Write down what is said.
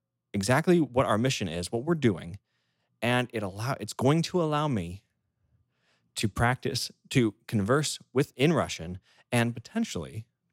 exactly what our mission is what we're doing and it allow it's going to allow me to practice to converse with in russian and potentially